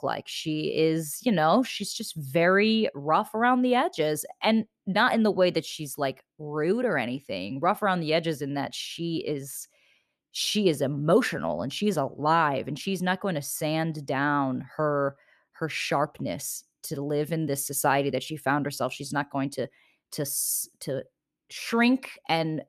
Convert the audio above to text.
like. She is, you know, she's just very rough around the edges and not in the way that she's like rude or anything. Rough around the edges in that she is she is emotional and she's alive and she's not going to sand down her her sharpness to live in this society that she found herself. She's not going to to to shrink and